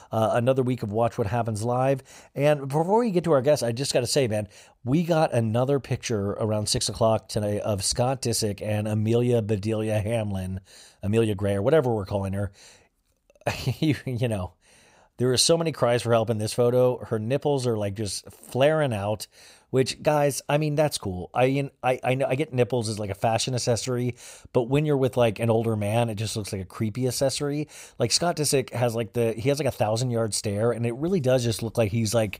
another week of Watch What Happens Live. And before we get to our guests, I just got to say, man, we got another picture around six o'clock today of Scott Disick and Amelia Bedelia Hamlin. Amelia Gray, or whatever we're calling her, you, you know, there are so many cries for help in this photo. Her nipples are like just flaring out, which, guys, I mean, that's cool. I, I, I, know I get nipples as like a fashion accessory, but when you're with like an older man, it just looks like a creepy accessory. Like Scott Disick has like the, he has like a thousand yard stare, and it really does just look like he's like,